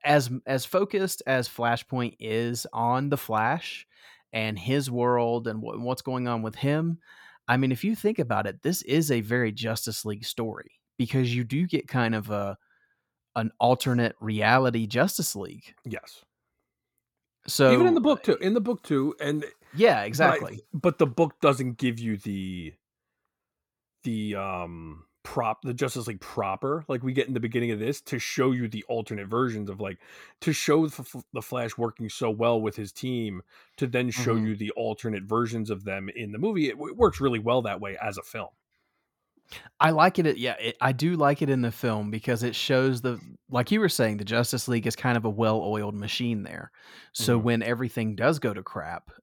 as as focused as Flashpoint is on the Flash and his world and what's going on with him. I mean if you think about it this is a very Justice League story because you do get kind of a an alternate reality Justice League. Yes. So Even in the book too. In the book too and Yeah, exactly. But, but the book doesn't give you the the um prop the justice like proper like we get in the beginning of this to show you the alternate versions of like to show the flash working so well with his team to then show mm-hmm. you the alternate versions of them in the movie it, it works really well that way as a film I like it. Yeah, it, I do like it in the film because it shows the, like you were saying, the Justice League is kind of a well oiled machine there. So mm-hmm. when everything does go to crap